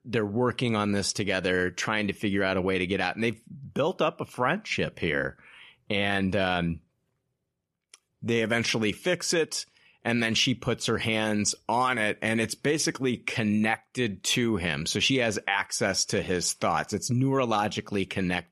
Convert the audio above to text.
they're working on this together, trying to figure out a way to get out. And they've built up a friendship here. and um, they eventually fix it and then she puts her hands on it and it's basically connected to him. So she has access to his thoughts. It's neurologically